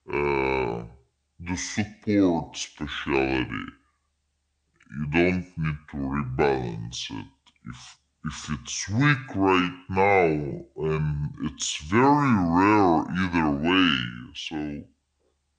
uh, the support speciality, you don't need to rebalance it if, if it's weak right now and it's very rare either way, so